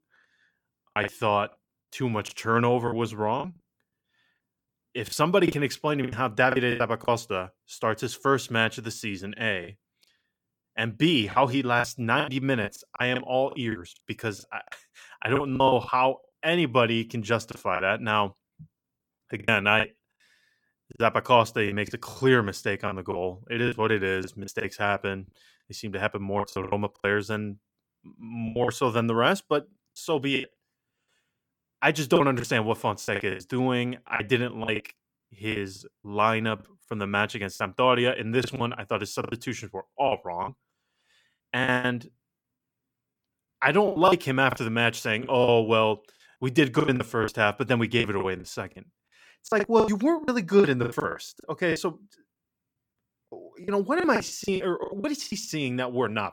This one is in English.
i thought too much turnover was wrong if somebody can explain to me how davide zabacosta starts his first match of the season a and b how he lasts 90 minutes i am all ears because i I don't know how anybody can justify that. Now, again, I Zapacosta makes a clear mistake on the goal. It is what it is. Mistakes happen. They seem to happen more to Roma players and more so than the rest. But so be it. I just don't understand what Fonseca is doing. I didn't like his lineup from the match against Sampdoria. In this one, I thought his substitutions were all wrong, and i don't like him after the match saying oh well we did good in the first half but then we gave it away in the second it's like well you weren't really good in the first okay so you know what am i seeing or, or what is he seeing that we're